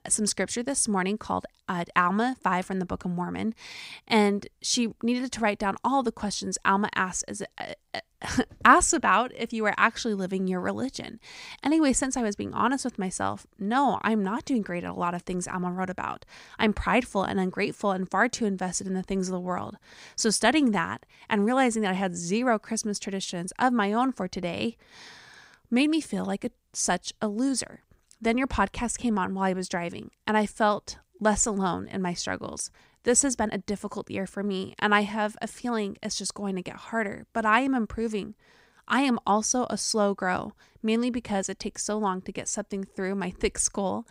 some scripture this morning called uh, Alma 5 from the Book of Mormon and she needed to write down all the questions Alma asked as a uh, asked about if you are actually living your religion. anyway since i was being honest with myself no i'm not doing great at a lot of things alma wrote about i'm prideful and ungrateful and far too invested in the things of the world so studying that and realizing that i had zero christmas traditions of my own for today made me feel like a, such a loser. then your podcast came on while i was driving and i felt less alone in my struggles. This has been a difficult year for me, and I have a feeling it's just going to get harder, but I am improving. I am also a slow grow, mainly because it takes so long to get something through my thick skull,